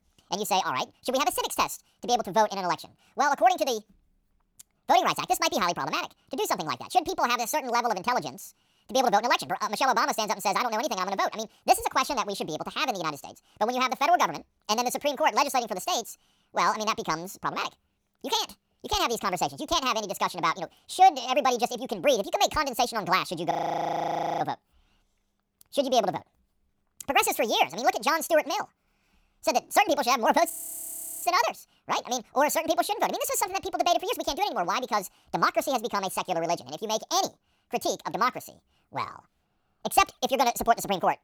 and you say, all right, should we have a civics test to be able to vote in an election? Well, according to the Voting Rights Act, this might be highly problematic to do something like that. Should people have a certain level of intelligence to be able to vote in an election? Uh, Michelle Obama stands up and says, I don't know anything and I'm going to vote. I mean, this is a question that we should be able to have in the United States. But when you have the federal government and then the Supreme Court legislating for the states, well, I mean, that becomes problematic. You can't. You can't have these conversations. You can't have any discussion about, you know, should everybody just, if you can breathe, if you can make condensation on glass, should you go vote? Should you be able to vote? Progressives for years, I mean, look at John Stuart Mill, said that certain people should have more votes than others right i mean or certain people shouldn't vote i mean this was something that people debated for years we can't do it anymore why because democracy has become a secular religion and if you make any critique of democracy well except if you're going to support the supreme court